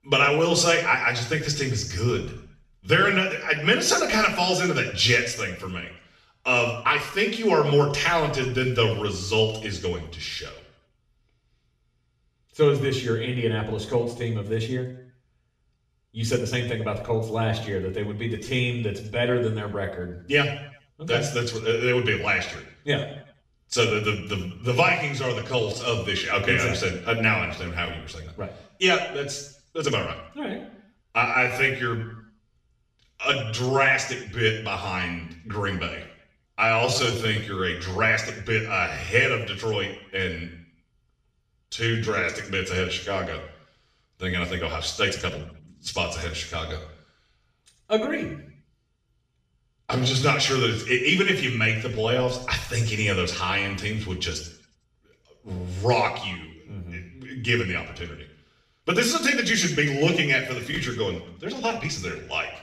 But I will say, I, I just think this team is good. They're in the, Minnesota kind of falls into that Jets thing for me. Of, I think you are more talented than the result is going to show. So is this your Indianapolis Colts team of this year? You said the same thing about the Colts last year that they would be the team that's better than their record. Yeah, okay. that's that's what they would be of last year. Yeah. So the, the the the Vikings are the Colts of this year. Okay, exactly. I understand. Uh, now I understand how you were saying that. Right. Yeah, that's that's about right. All right. I, I think you're. A drastic bit behind Green Bay. I also think you're a drastic bit ahead of Detroit and two drastic bits ahead of Chicago. Then again, I think Ohio State's a couple spots ahead of Chicago. Agreed. I'm just not sure that it's even if you make the playoffs, I think any of those high end teams would just rock you mm-hmm. given the opportunity. But this is a team that you should be looking at for the future. Going, there's a lot of pieces there to like.